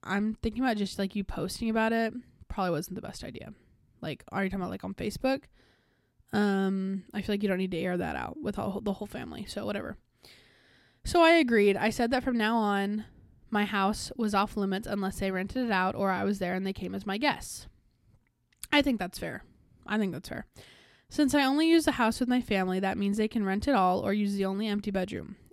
i'm thinking about just like you posting about it probably wasn't the best idea like are you talking about like on facebook um i feel like you don't need to air that out with all the whole family so whatever so i agreed i said that from now on my house was off limits unless they rented it out or i was there and they came as my guests i think that's fair i think that's fair since i only use the house with my family that means they can rent it all or use the only empty bedroom